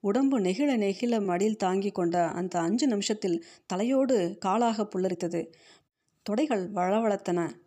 உடம்பு நெகிழ நெகிழ மடியில் தாங்கிக் கொண்ட அந்த அஞ்சு நிமிஷத்தில் தலையோடு காளாக புள்ளரித்தது தொடைகள் வளவளத்தன